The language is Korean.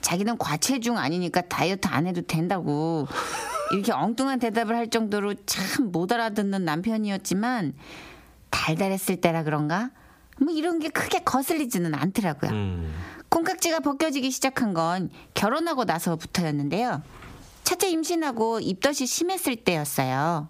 자기는 과체중 아니니까 다이어트 안 해도 된다고... 이렇게 엉뚱한 대답을 할 정도로 참못 알아듣는 남편이었지만 달달했을 때라 그런가? 뭐 이런 게 크게 거슬리지는 않더라고요. 음. 콩깍지가 벗겨지기 시작한 건 결혼하고 나서부터였는데요. 첫째 임신하고 입덧이 심했을 때였어요.